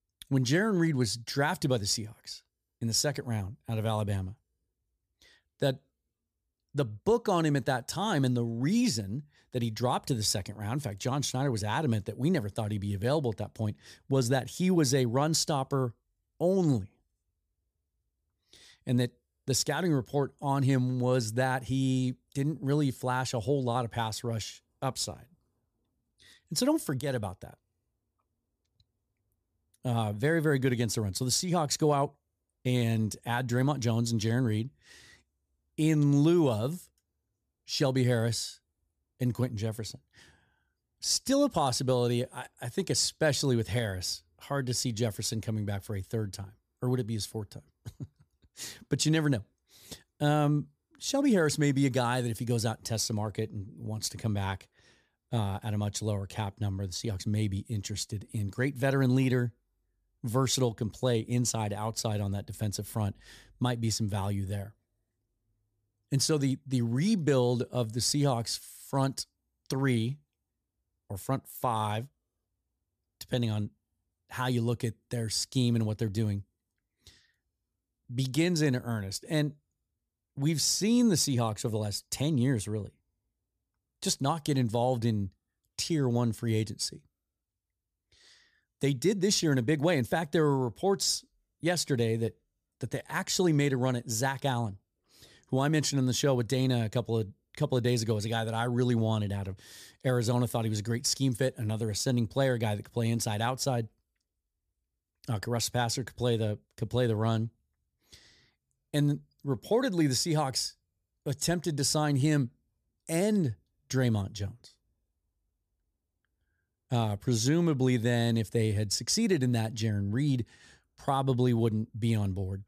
when Jaron Reed was drafted by the Seahawks. In the second round out of Alabama, that the book on him at that time and the reason that he dropped to the second round, in fact, John Schneider was adamant that we never thought he'd be available at that point, was that he was a run stopper only. And that the scouting report on him was that he didn't really flash a whole lot of pass rush upside. And so don't forget about that. Uh, very, very good against the run. So the Seahawks go out. And add Draymond Jones and Jaron Reed in lieu of Shelby Harris and Quentin Jefferson. Still a possibility, I, I think, especially with Harris, hard to see Jefferson coming back for a third time, or would it be his fourth time? but you never know. Um, Shelby Harris may be a guy that if he goes out and tests the market and wants to come back uh, at a much lower cap number, the Seahawks may be interested in. Great veteran leader versatile can play inside outside on that defensive front might be some value there. And so the the rebuild of the Seahawks front 3 or front 5 depending on how you look at their scheme and what they're doing begins in earnest and we've seen the Seahawks over the last 10 years really just not get involved in tier 1 free agency. They did this year in a big way. In fact, there were reports yesterday that that they actually made a run at Zach Allen, who I mentioned on the show with Dana a couple of couple of days ago, as a guy that I really wanted out of Arizona. Thought he was a great scheme fit, another ascending player, a guy that could play inside, outside, a uh, rush the passer, could play the could play the run. And reportedly, the Seahawks attempted to sign him and Draymond Jones. Uh, presumably, then, if they had succeeded in that, Jaron Reed probably wouldn't be on board.